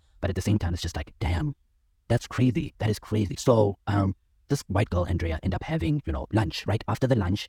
But at the same time, it's just like, damn, that's crazy. That is crazy. So, um, this white girl Andrea end up having, you know, lunch. Right after the lunch,